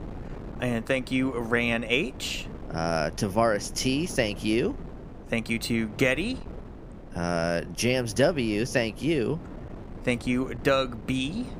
and thank you, Ran H. Uh, Tavares T. Thank you. Thank you to Getty. Uh, James W. Thank you. Thank you, Doug B.